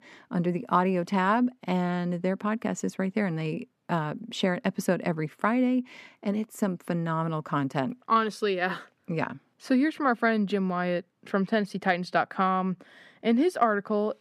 under the audio tab. And their podcast is right there. And they uh, share an episode every Friday, and it's some phenomenal content. Honestly, yeah. Yeah. So here's from our friend Jim Wyatt from TennesseeTitans.com. In his article,